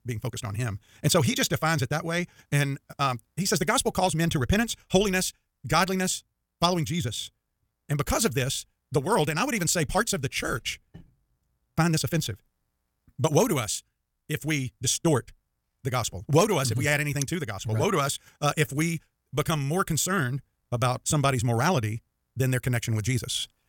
being focused on him and so he just defines it that way and um He says the gospel calls men to repentance, holiness, godliness, following Jesus. And because of this, the world, and I would even say parts of the church, find this offensive. But woe to us if we distort the gospel. Woe to us Mm -hmm. if we add anything to the gospel. Woe to us uh, if we become more concerned. About somebody's morality than their connection with Jesus,